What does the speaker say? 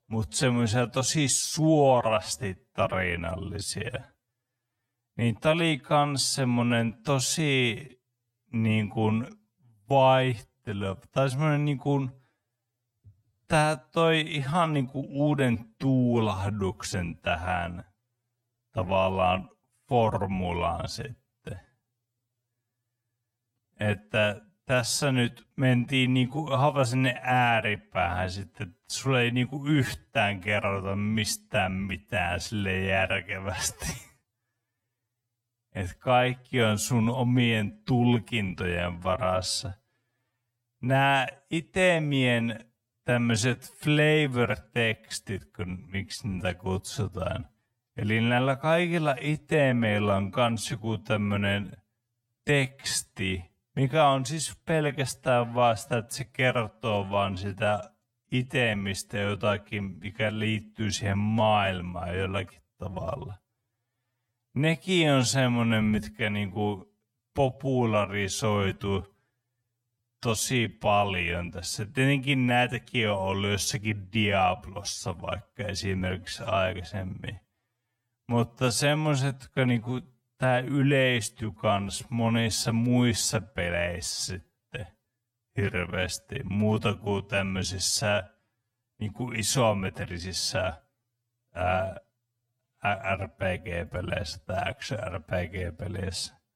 mutta semmoisia tosi suorasti tarinallisia. Niin tämä oli myös tosi niin tai semmoinen, niin tämä toi ihan niin uuden tuulahduksen tähän tavallaan formulaan sitten. Että tässä nyt mentiin niin kuin hava sinne ääripäähän, sitten, että sulle ei niin kuin yhtään kerrota mistään mitään sille järkevästi. Että kaikki on sun omien tulkintojen varassa. Nämä itemien tämmöiset flavor-tekstit, kun, miksi niitä kutsutaan. Eli näillä kaikilla itemeillä on myös joku tämmöinen teksti, mikä on siis pelkästään vasta, että se kertoo vaan sitä itemistä jotakin, mikä liittyy siihen maailmaan jollakin tavalla. Nekin on semmoinen, mitkä niin kuin popularisoitu tosi paljon tässä. Tietenkin näitäkin on ollut jossakin Diablossa vaikka esimerkiksi aikaisemmin mutta semmoiset, jotka niinku tämä yleistyi myös monissa muissa peleissä sitten hirveästi, muuta kuin tämmöisissä niinku isometrisissä RPG-peleissä tai XRPG-peleissä.